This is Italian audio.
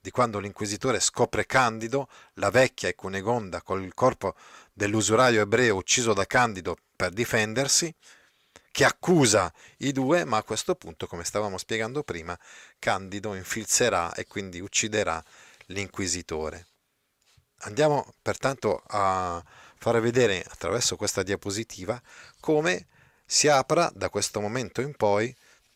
di quando l'inquisitore scopre Candido, la vecchia ecunegonda con il corpo dell'usuraio ebreo ucciso da Candido per difendersi, che accusa i due, ma a questo punto, come stavamo spiegando prima, Candido infilzerà e quindi ucciderà l'inquisitore. Andiamo pertanto a far vedere attraverso questa diapositiva come si apra da questo momento in poi